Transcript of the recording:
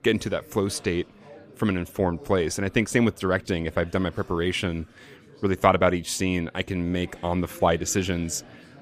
get into that flow state. From an informed place. And I think same with directing. If I've done my preparation, really thought about each scene, I can make on the fly decisions